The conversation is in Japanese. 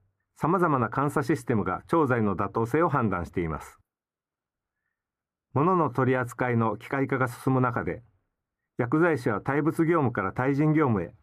様々な監査システムが調剤の妥当性を判断しています。物の取り扱いの機械化が進む中で、薬剤師は対物業務から対人業務へ